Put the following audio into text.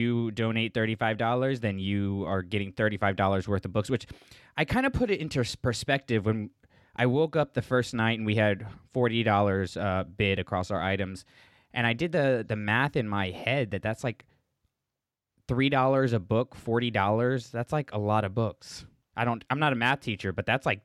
donate thirty five dollars, then you are getting thirty five dollars worth of books. Which I kind of put it into perspective when I woke up the first night and we had forty dollars uh, bid across our items, and I did the the math in my head that that's like three dollars a book, forty dollars. That's like a lot of books. I don't. I'm not a math teacher, but that's like